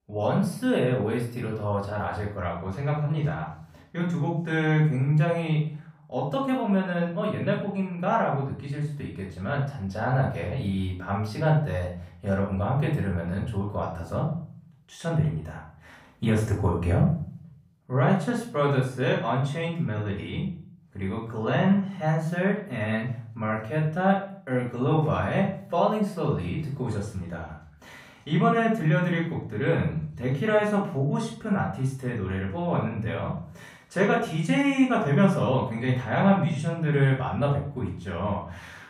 원스의 OST로 더잘 아실 거라고 생각합니다. 이두 곡들 굉장히 어떻게 보면은 어, 옛날 곡인가라고 느끼실 수도 있겠지만 잔잔하게 이밤 시간 때 여러분과 함께 들으면 좋을 것 같아서 추천드립니다. 이어서 듣고 올게요. Righteous Brothers의 Unchained Melody 그리고 Glen n Hansard and m a r q u t t a 글로바의 Falling Slowly 듣고 오셨습니다. 이번에 들려드릴 곡들은 데키라에서 보고 싶은 아티스트의 노래를 뽑아봤는데요. 제가 DJ가 되면서 굉장히 다양한 뮤지션들을 만나 뵙고 있죠.